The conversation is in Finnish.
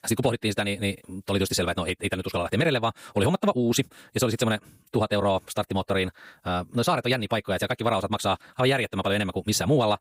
sitten kun pohdittiin sitä, niin, niin oli tietysti selvää, että no ei, ei tämä nyt uskalla lähteä merelle, vaan oli hommattava uusi ja se oli sitten semmoinen tuhat euroa starttimoottoriin Noin saaret on jänniä paikkoja, että siellä kaikki varaosat maksaa aivan järjettömän paljon enemmän kuin missään muualla.